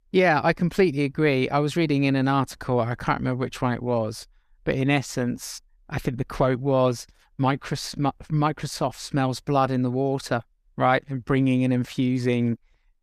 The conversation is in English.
Yeah, I completely agree. I was reading in an article, I can't remember which one it was, but in essence, I think the quote was Micros- M- Microsoft smells blood in the water, right? And bringing and infusing